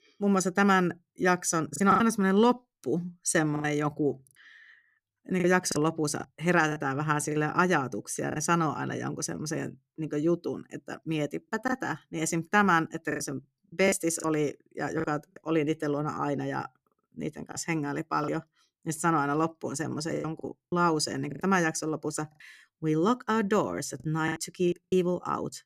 Muun muassa tämän jakson, siinä on aina semmoinen loppu, semmoinen joku, niin kuin jakson lopussa herätetään vähän sille ajatuksia, ne sanoo aina jonkun semmoisen niin jutun, että mietipä tätä, niin esimerkiksi tämän, että kun se bestis oli ja joka oli niiden luona aina ja niiden kanssa hengaili paljon, niin sitten sanoi aina loppuun semmoisen jonkun lauseen, niin kuin tämän jakson lopussa, We lock our doors at night to keep evil out,